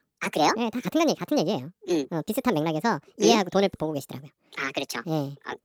아, 그래요? 네, 다 같은, 같은 얘기, 같은 얘기예요. 음. 어, 비슷한 맥락에서 이해하고 음. 돈을 보고 계시더라고요. 아, 그렇죠. 예. 어,